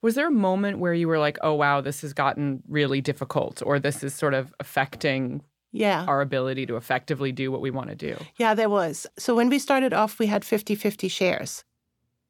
Was there a moment where you were like, oh wow, this has gotten really difficult, or this is sort of affecting? Yeah. Our ability to effectively do what we want to do. Yeah, there was. So when we started off, we had 50-50 shares.